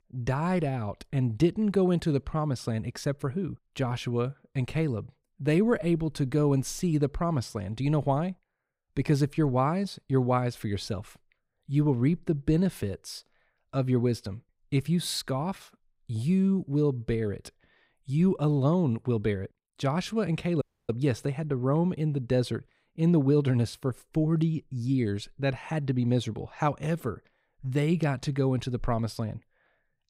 died out and didn't go into the promised land, except for who? Joshua and Caleb. They were able to go and see the promised land. Do you know why? Because if you're wise, you're wise for yourself. You will reap the benefits of your wisdom. If you scoff, you will bear it. You alone will bear it. Joshua and Caleb, yes, they had to roam in the desert, in the wilderness for 40 years. That had to be miserable. However, they got to go into the promised land.